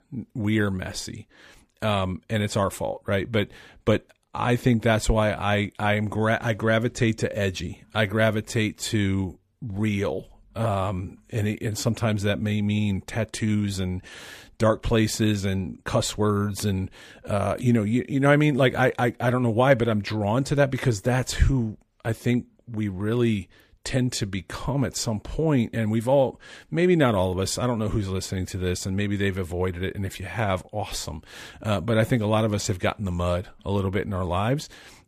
we're messy, um, and it's our fault, right? But but I think that's why I I am gra- I gravitate to edgy. I gravitate to real um and it, and sometimes that may mean tattoos and dark places and cuss words and uh you know you, you know what I mean like I I I don't know why but I'm drawn to that because that's who I think we really tend to become at some point and we've all maybe not all of us I don't know who's listening to this and maybe they've avoided it and if you have awesome uh but I think a lot of us have gotten the mud a little bit in our lives